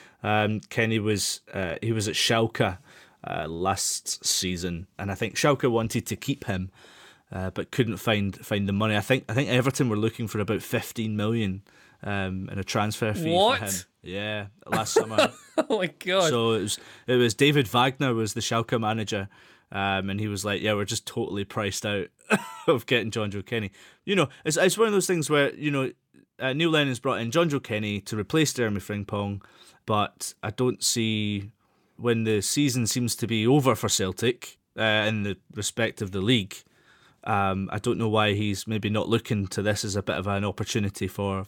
Um, Kenny was uh, he was at Schalke uh, last season, and I think Schalke wanted to keep him, uh, but couldn't find find the money. I think I think Everton were looking for about fifteen million um, in a transfer fee. What? Yeah, last summer. Oh my god. So it was it was David Wagner was the Schalke manager. Um, and he was like, yeah, we're just totally priced out of getting John Joe Kenny. You know, it's, it's one of those things where, you know, uh, Neil Lennon's brought in John Joe Kenny to replace Jeremy Fringpong, but I don't see when the season seems to be over for Celtic uh, in the respect of the league. Um, I don't know why he's maybe not looking to this as a bit of an opportunity for,